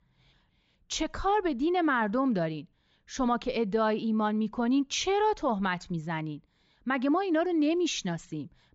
چه کار به دین مردم دارین؟ شما که ادعای ایمان میکنین چرا تهمت میزنین؟ مگه ما اینا رو نمیشناسیم